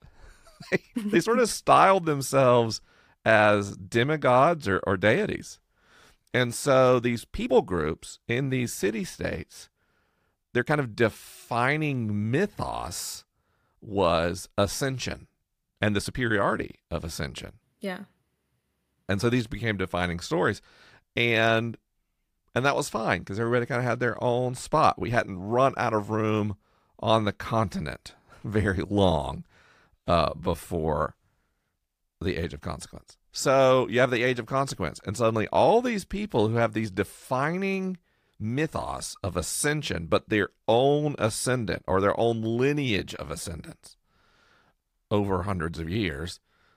they, they sort of styled themselves as demigods or, or deities. And so, these people groups in these city states, their kind of defining mythos was ascension and the superiority of ascension yeah and so these became defining stories and and that was fine because everybody kind of had their own spot we hadn't run out of room on the continent very long uh, before the age of consequence so you have the age of consequence and suddenly all these people who have these defining mythos of ascension but their own ascendant or their own lineage of ascendants over hundreds of years